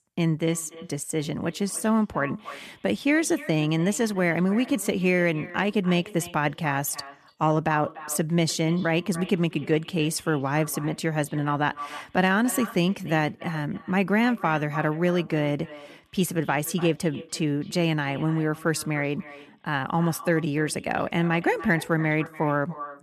in this decision, which is so important. But here's the thing, and this is where I mean we could sit here and I could make this podcast all about submission right because we could make a good case for wives submit to your husband and all that but i honestly think that um, my grandfather had a really good piece of advice he gave to, to jay and i when we were first married uh, almost 30 years ago and my grandparents were married for